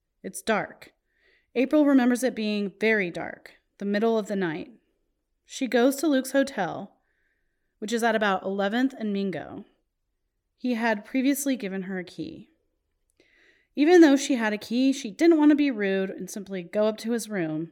It's dark. April remembers it being very dark, the middle of the night. She goes to Luke's hotel, which is at about 11th and Mingo. He had previously given her a key. Even though she had a key, she didn't want to be rude and simply go up to his room.